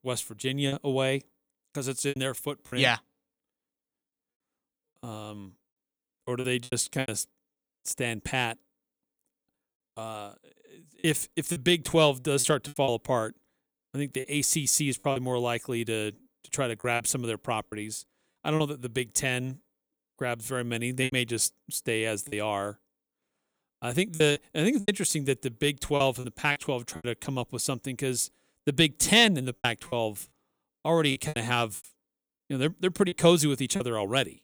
West Virginia away because it's in their footprint? Yeah. Um, or do they just kind of stand pat? Uh. If if the Big Twelve does start to fall apart, I think the ACC is probably more likely to, to try to grab some of their properties. I don't know that the Big Ten grabs very many. They may just stay as they are. I think the I think it's interesting that the Big Twelve and the Pac twelve try to come up with something because the Big Ten and the Pac twelve already kind of have you know they're they're pretty cozy with each other already.